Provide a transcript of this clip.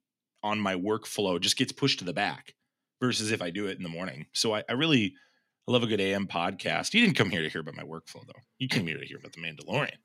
on my workflow, just gets pushed to the back versus if I do it in the morning. So I, I really I love a good AM podcast. You didn't come here to hear about my workflow though. You came here to hear about the Mandalorian.